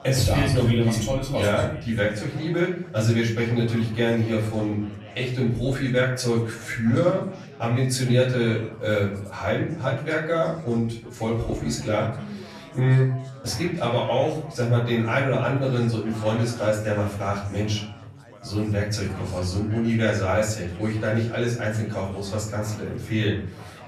Es und fehlt da fehlt noch du wieder die, was Tolles raus. Ja, die Werkzeugliebe. Also wir sprechen natürlich gern hier von echtem Profi-Werkzeug für ambitionierte äh, Heimhandwerker und Vollprofis, klar. Hm. Es gibt aber auch, ich sag mal, den einen oder anderen so im Freundeskreis, der mal fragt, Mensch, so ein Werkzeugkoffer, so ein Universalset, wo ich dann nicht alles einzeln kaufen muss, was kannst du da empfehlen?